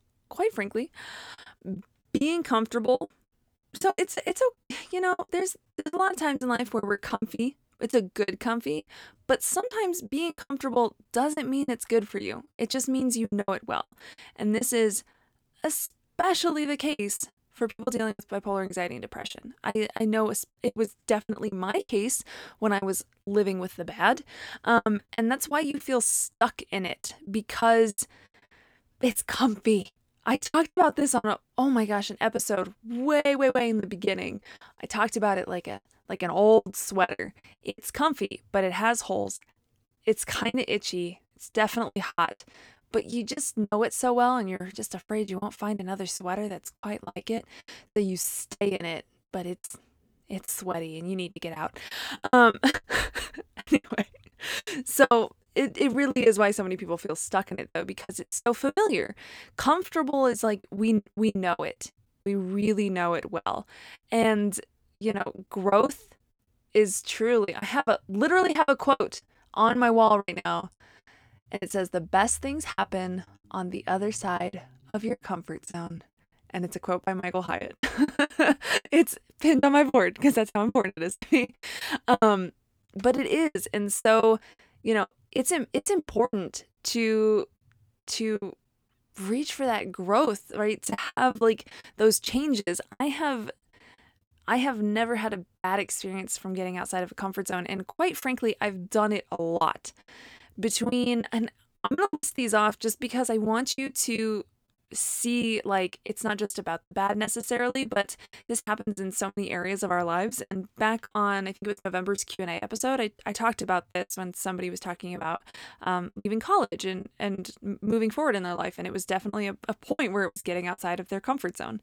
quite frankly, being comfortable, so it's it's okay, you know there's there's a lot of times in life where we're comfy. it's a good comfy. but sometimes being comfortable doesn't mean it's good for you. It just means you know it well. And this is especially the case for people dealing with bipolar anxiety and depression I, I know it was definitely my case when i was living with the bad um, and that's why you feel stuck in it because it's comfy i talked about this on a, oh my gosh an episode way way way in the beginning i talked about it like a like an old sweater it's comfy but it has holes it's kind of itchy it's definitely hot but you just know it so well and you're just afraid you won't find another sweater that's quite like it. So you stay in it, but it's it's sweaty and you need to get out. Um, anyway. So it, it really is why so many people feel stuck in it though, because it's so familiar. Comfortable is like we, we know it. We really know it well. And you know, growth is truly. I have a literally have a quote on my wall right now. And it says the best things happen on the other side of your comfort zone, and it's a quote by Michael Hyatt. it's pinned on my board because that's how important it is to me. Um, but it is, and so you know, it's it's important to to reach for that growth, right? To have like those changes. I have I have never had a bad experience from getting outside of a comfort zone, and quite frankly, I've done it a lot between and i'm going to list these off just because i want you to see like it's not just about the bad necessarily but this happens in so many areas of our lives and back on i think it was november's q&a episode i, I talked about this when somebody was talking about um, leaving college and and moving forward in their life and it was definitely a, a point where it was getting outside of their comfort zone